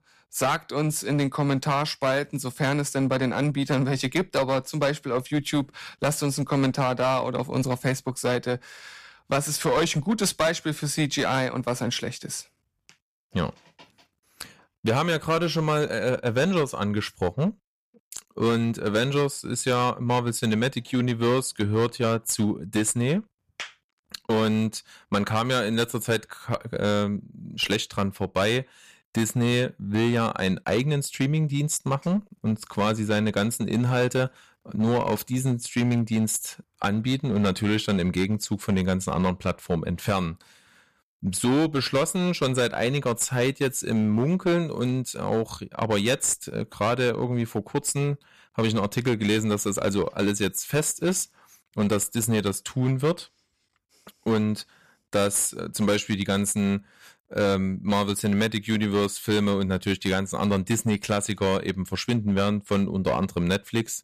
Sagt uns in den Kommentarspalten, sofern es denn bei den Anbietern welche gibt, aber zum Beispiel auf YouTube, lasst uns einen Kommentar da oder auf unserer Facebook-Seite. Was ist für euch ein gutes Beispiel für CGI und was ein schlechtes? Ja. Wir haben ja gerade schon mal Avengers angesprochen. Und Avengers ist ja Marvel Cinematic Universe, gehört ja zu Disney. Und man kam ja in letzter Zeit äh, schlecht dran vorbei. Disney will ja einen eigenen Streaming-Dienst machen und quasi seine ganzen Inhalte nur auf diesen Streaming-Dienst anbieten und natürlich dann im Gegenzug von den ganzen anderen Plattformen entfernen. So beschlossen, schon seit einiger Zeit jetzt im Munkeln und auch, aber jetzt, gerade irgendwie vor kurzem, habe ich einen Artikel gelesen, dass das also alles jetzt fest ist und dass Disney das tun wird und dass zum Beispiel die ganzen. Marvel Cinematic Universe Filme und natürlich die ganzen anderen Disney-Klassiker eben verschwinden werden von unter anderem Netflix